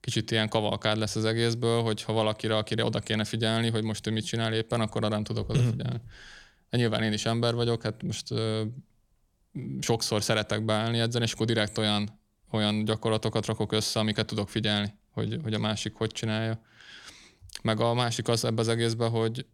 kicsit ilyen kavalkád lesz az egészből, hogy ha valakire, akire oda kéne figyelni, hogy most ő mit csinál éppen, akkor arra nem tudok oda figyelni. Mm-hmm nyilván én is ember vagyok, hát most ö, sokszor szeretek beállni edzen, és akkor direkt olyan, olyan, gyakorlatokat rakok össze, amiket tudok figyelni, hogy, hogy a másik hogy csinálja. Meg a másik az ebbe az egészben, hogy,